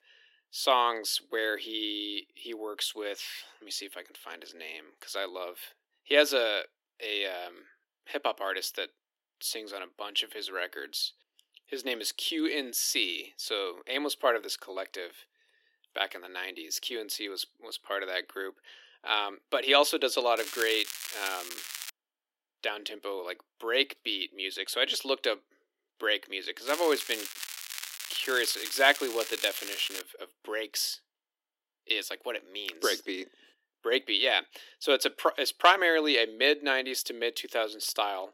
songs where he he works with. Let me see if I can find his name because I love. He has a a um, hip hop artist that sings on a bunch of his records. His name is QNC. So Aim was part of this collective back in the '90s. QNC was was part of that group, um, but he also does a lot of great um, down tempo like breakbeat music. So I just looked up break music because I've always been curious exactly what the definition of, of breaks is, like what it means. Breakbeat, breakbeat. Yeah. So it's a it's primarily a mid '90s to mid 2000s style